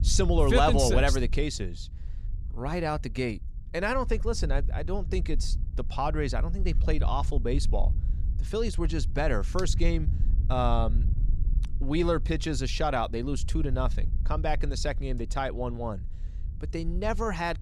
similar Fifth level, whatever the case is, right out the gate. And I don't think, listen, I, I don't think it's the Padres. I don't think they played awful baseball. The Phillies were just better. First game, um, Wheeler pitches a shutout. They lose two to nothing. Come back in the second game, they tie it one one. But they never had